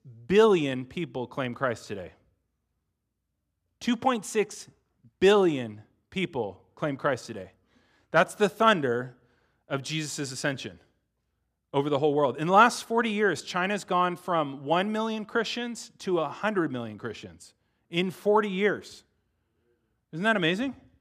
billion people claim Christ today. 2.6 billion people claim Christ today. That's the thunder of Jesus' ascension over the whole world. In the last 40 years, China's gone from 1 million Christians to 100 million Christians. In 40 years. Isn't that amazing?